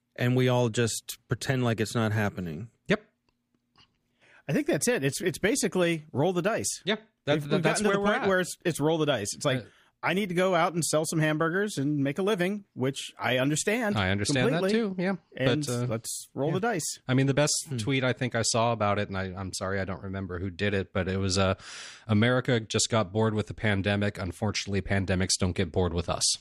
and we all just pretend like it's not happening. yep. i think that's it. it's it's basically roll the dice. yep. That, that, that's the where, point we're at. where it's, it's roll the dice. it's like, uh, I need to go out and sell some hamburgers and make a living, which I understand. I understand completely. that too. Yeah. And but uh, let's roll yeah. the dice. I mean, the best hmm. tweet I think I saw about it, and I, I'm sorry, I don't remember who did it, but it was uh, America just got bored with the pandemic. Unfortunately, pandemics don't get bored with us.